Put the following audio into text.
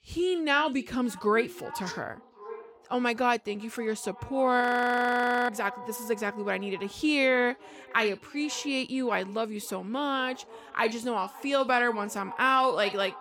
he now becomes grateful to her oh my god thank you for your support exactly this is exactly what i needed to hear i appreciate you i love you so much i just know i'll feel better once i'm out like like